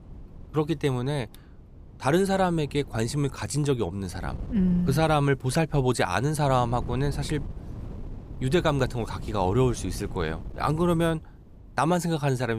그렇기 때문에 다른 사람에게 관심을 가진 적이 없는 사람, 음. 그 사람을 보살펴보지 않은 사람하고는 사실 유대감 같은 걸 갖기가 어려울 수 있을 거예요. 안 그러면. 나만 생각하는